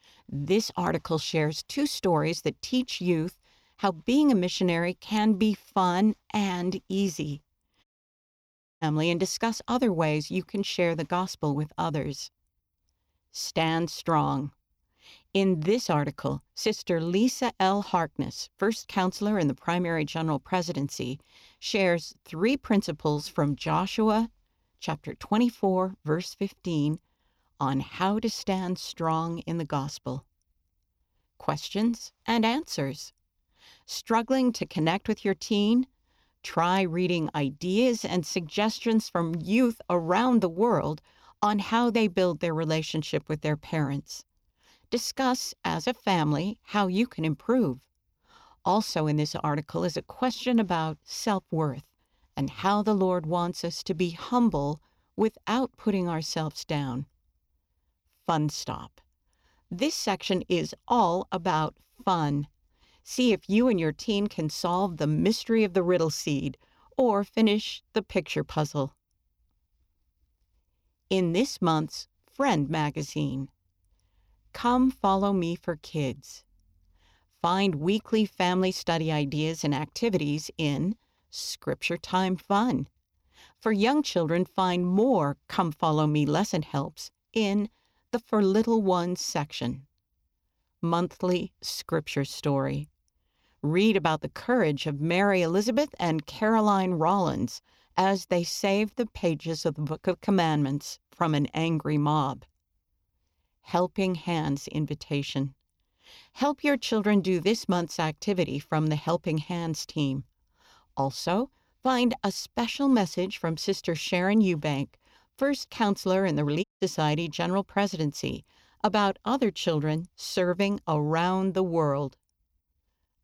This article shares two stories that teach youth how being a missionary can be fun and easy. family and discuss other ways you can share the gospel with others. Stand Strong. In this article, Sister Lisa L. Harkness, first counselor in the Primary General Presidency, shares three principles from Joshua. Chapter 24, verse 15, on how to stand strong in the gospel. Questions and answers. Struggling to connect with your teen? Try reading ideas and suggestions from youth around the world on how they build their relationship with their parents. Discuss, as a family, how you can improve. Also in this article is a question about self-worth. And how the Lord wants us to be humble without putting ourselves down. Fun Stop. This section is all about fun. See if you and your team can solve the mystery of the riddle seed or finish the picture puzzle. In this month's Friend Magazine, come follow me for kids. Find weekly family study ideas and activities in. Scripture time fun, for young children. Find more. Come follow me. Lesson helps in the for little ones section. Monthly scripture story. Read about the courage of Mary Elizabeth and Caroline Rawlins as they save the pages of the Book of Commandments from an angry mob. Helping Hands invitation. Help your children do this month's activity from the Helping Hands team. Also, find a special message from Sister Sharon Eubank, First Counselor in the Relief Society General Presidency, about other children serving around the world.